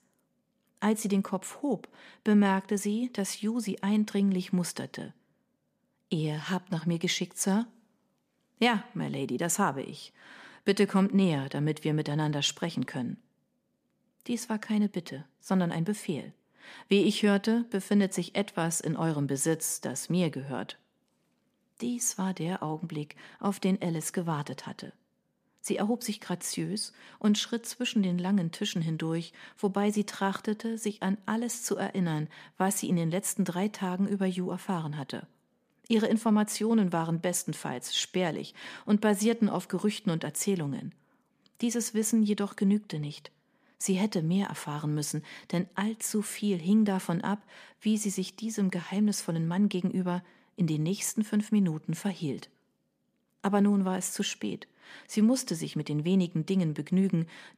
Als sie den Kopf hob, bemerkte sie, dass Yu sie eindringlich musterte. Ihr habt nach mir geschickt, Sir? Ja, my lady, das habe ich. Bitte kommt näher, damit wir miteinander sprechen können. Dies war keine Bitte, sondern ein Befehl. Wie ich hörte, befindet sich etwas in eurem Besitz, das mir gehört. Dies war der Augenblick, auf den Alice gewartet hatte. Sie erhob sich graziös und schritt zwischen den langen Tischen hindurch, wobei sie trachtete, sich an alles zu erinnern, was sie in den letzten drei Tagen über Yu erfahren hatte. Ihre Informationen waren bestenfalls spärlich und basierten auf Gerüchten und Erzählungen. Dieses Wissen jedoch genügte nicht. Sie hätte mehr erfahren müssen, denn allzu viel hing davon ab, wie sie sich diesem geheimnisvollen Mann gegenüber in den nächsten fünf Minuten verhielt. Aber nun war es zu spät. Sie musste sich mit den wenigen Dingen begnügen,